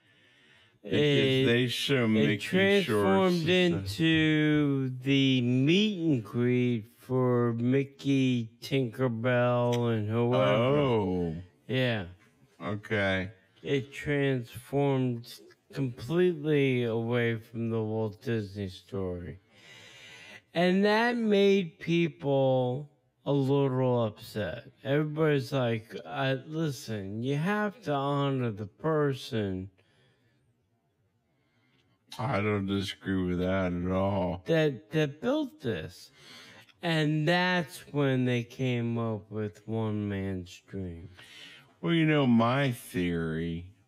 it, they show Mickey shorts? It transformed shorts into something. the meet and greet for Mickey, Tinkerbell and whoever. Oh, Yeah. Okay. It transformed completely away from the Walt Disney story. And that made people a little upset. Everybody's like, listen, you have to honor the person." I don't disagree with that at all. That that built this, and that's when they came up with one man's dream. Well, you know my theory: